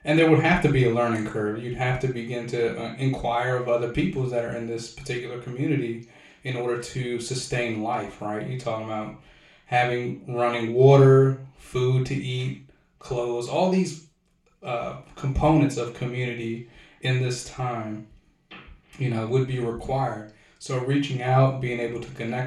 and there would have to be a learning curve. You'd have to begin to uh, inquire of other peoples that are in this particular community in order to sustain life. Right, you're talking about having running water, food to eat, clothes—all these uh, components of community in this time, you know, would be required. So, reaching out, being able to